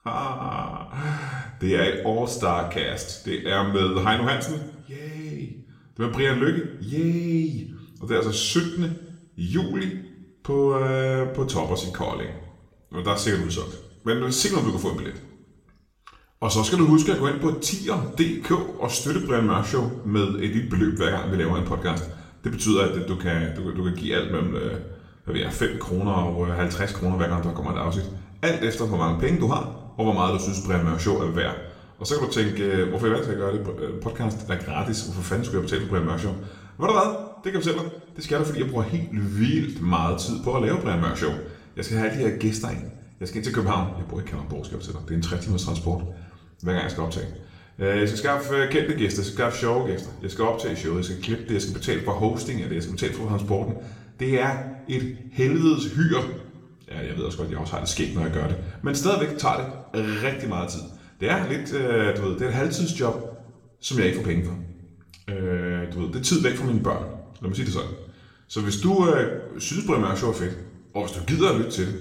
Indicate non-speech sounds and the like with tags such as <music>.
<laughs> det er et all-star cast. Det er med Heino Hansen. Yay! Det er med Brian Lykke. Yay! Og det er altså 17. juli på, øh, på toppers i Kolding. Og der er sikkert udsolgt. Men se om du kan få en billet. Og så skal du huske at gå ind på tier.dk og støtte Brian Mørk med et lille beløb, hver gang vi laver en podcast. Det betyder, at du kan, du, du kan give alt mellem hvad vi er, 5 kroner og 50 kroner, hver gang der kommer et afsnit. Alt efter, hvor mange penge du har, og hvor meget du synes, Brian Mørk er værd. Og så kan du tænke, hvorfor i verden skal jeg gøre det? Podcast er gratis. Hvorfor fanden skulle jeg betale for Brian Mørk Show? Hvad der hvad? Det kan jeg fortælle Det skal du, fordi jeg bruger helt vildt meget tid på at lave Brian Mørk Show. Jeg skal have alle de her gæster ind. Jeg skal ind til København. Jeg bor i Kalamborg, skal jeg Det er en 3 timers transport hver gang jeg skal optage. Jeg skal skaffe kendte gæster, jeg skal skaffe sjove gæster, jeg skal optage showet, jeg skal klippe det, jeg skal betale for hosting, eller jeg skal betale for transporten. Det er et helvedes hyr. Ja, jeg ved også godt, at jeg også har det skægt, når jeg gør det. Men stadigvæk tager det rigtig meget tid. Det er lidt, du ved, det er et halvtidsjob, som jeg ikke får penge for. Du ved, det er tid væk fra mine børn. Lad mig sige det sådan. Så hvis du synes, Bremør Show er fedt, og hvis du gider at lytte til det,